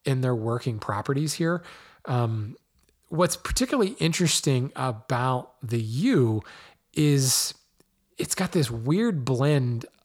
in their working properties here um, what's particularly interesting about the u is it's got this weird blend